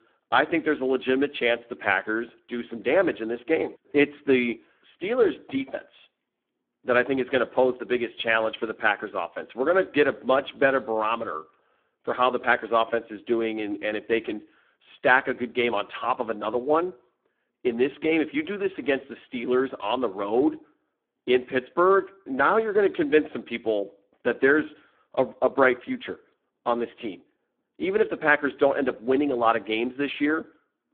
I think there's a legitimate chance the Packers do some damage in this game. It's the Steelers' defense that I think is going to pose the biggest challenge for the Packers' offense. We're going to get a much better barometer for how the Packers' offense is doing, and, and if they can. Stack a good game on top of another one in this game. If you do this against the Steelers on the road in Pittsburgh, now you're going to convince some people that there's a, a bright future on this team. Even if the Packers don't end up winning a lot of games this year,